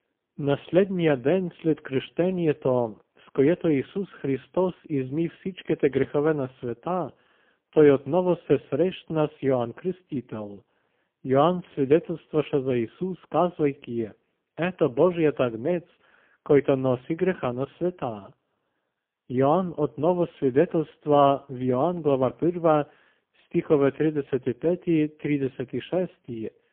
Наследния ден след крещението, с което Исус Христос изми всичките грехове на света, той отново се срещна с Йоан Крестител. Йоан свидетелстваше за Исус, казвайки: Ето Божият агнец, който носи греха на света. Йоан отново свидетелства в Йоан глава 1, Stihove 35.